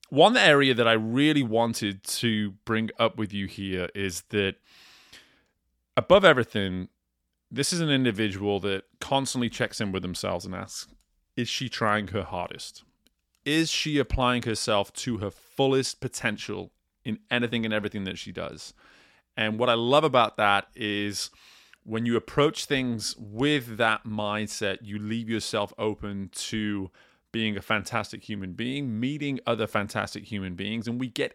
one area that I really wanted to bring up with you here is that, above everything, this is an individual that constantly checks in with themselves and asks, Is she trying her hardest? Is she applying herself to her fullest potential in anything and everything that she does? And what I love about that is when you approach things with that mindset, you leave yourself open to being a fantastic human being, meeting other fantastic human beings. And we get